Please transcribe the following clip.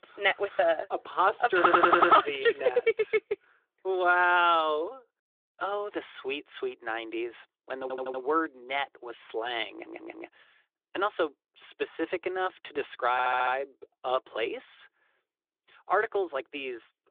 Net with a Apostrophe, apostrophe. Net. Wow. Oh, the sweet, sweet 90s, when the word net was slang, and also specific enough to describe a place? Articles like these